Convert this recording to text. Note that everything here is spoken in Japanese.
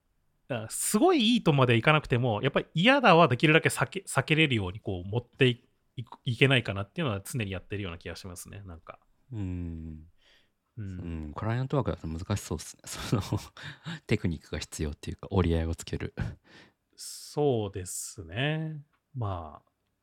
すごいいいとまでいかなくてもやっぱり嫌だはできるだけ避け,避けれるようにこう持ってい,いけないかなっていうのは常にやってるような気がしますね。なんかうーんうんうん、クライアントワークは難しそうですね、その テクニックが必要っていうか、折り合いをつける そうですね、まあ